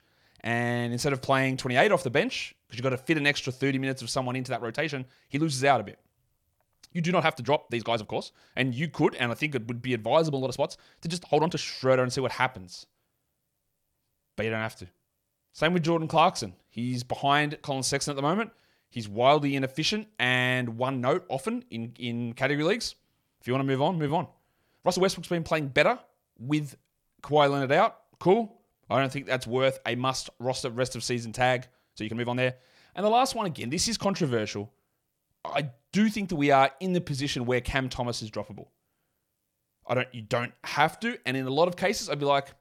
And instead of playing 28 off the bench, because you've got to fit an extra 30 minutes of someone into that rotation, he loses out a bit. You do not have to drop these guys, of course, and you could, and I think it would be advisable in a lot of spots to just hold on to Schroeder and see what happens. But you don't have to. Same with Jordan Clarkson, he's behind Colin Sexton at the moment. He's wildly inefficient and one note often in, in category leagues. If you want to move on, move on. Russell Westbrook's been playing better with Kawhi Leonard out. Cool. I don't think that's worth a must roster rest of season tag. So you can move on there. And the last one, again, this is controversial. I do think that we are in the position where Cam Thomas is droppable. I don't you don't have to. And in a lot of cases, I'd be like,